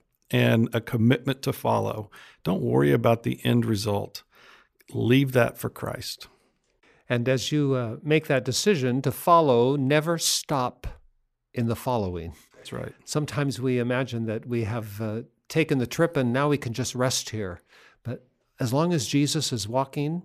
and a commitment to follow. Don't worry about the end result. Leave that for Christ. And as you uh, make that decision to follow, never stop in the following. That's right. Sometimes we imagine that we have uh, taken the trip and now we can just rest here. But as long as Jesus is walking,